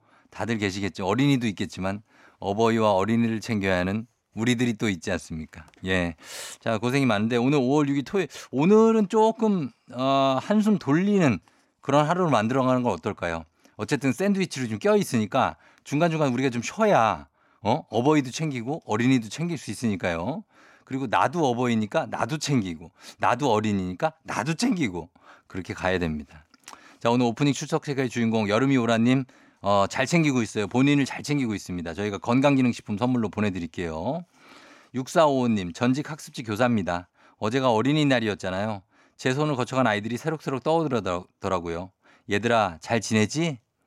다들 계시겠죠. 어린이도 있겠지만 어버이와 어린이를 챙겨야 하는 우리들이 또 있지 않습니까? 예. 자, 고생이 많은데 오늘 5월 6일 토요일. 오늘은 조금 어, 한숨 돌리는 그런 하루를 만들어 가는 건 어떨까요? 어쨌든 샌드위치로 좀껴 있으니까 중간중간 우리가 좀 쉬어야. 어? 어버이도 챙기고 어린이도 챙길 수 있으니까요. 그리고 나도 어버이니까 나도 챙기고 나도 어린이니까 나도 챙기고 그렇게 가야 됩니다. 자, 오늘 오프닝 출석 체크의 주인공 여름이 오라님. 어, 잘 챙기고 있어요. 본인을 잘 챙기고 있습니다. 저희가 건강기능식품 선물로 보내드릴게요. 6455님, 전직학습지 교사입니다. 어제가 어린이날이었잖아요. 제 손을 거쳐간 아이들이 새록새록 떠오르더라고요. 얘들아, 잘 지내지?